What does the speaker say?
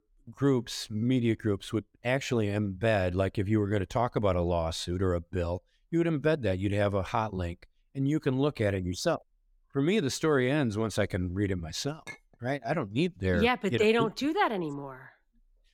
groups media groups would actually embed like if you were going to talk about a lawsuit or a bill you'd embed that you'd have a hot link and you can look at it yourself for me the story ends once i can read it myself right i don't need their yeah but they know, don't do that anymore